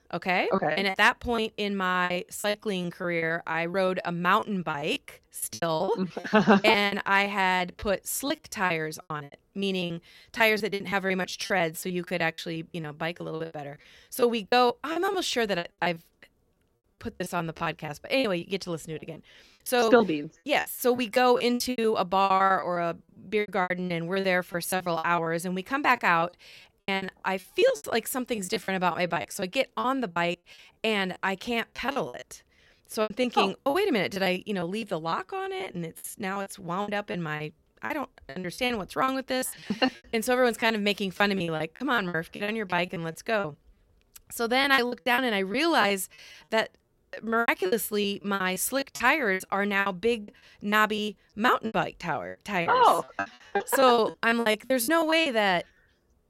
Okay. Okay. And at that point in my cycling career, I rode a mountain bike still, and I had put slick tires on it, meaning tires that didn't have very much tread, so you could actually, you know, bike a little bit better. So we go. I'm almost sure that I, I've. Put this on the podcast, but anyway, you get to listen to it again. So yes. Yeah, so we go into a bar or a beer garden, and we're there for several hours. And we come back out, and I feel like something's different about my bike. So I get on the bike, and I can't pedal it. So I'm thinking, oh, oh wait a minute, did I you know leave the lock on it? And it's now it's wound up in my. I don't understand what's wrong with this. and so everyone's kind of making fun of me, like, come on, Murph, get on your bike and let's go. So then I look down and I realize that. Miraculously my slick tires are now big knobby mountain bike tower tires. Oh. so I'm like, there's no way that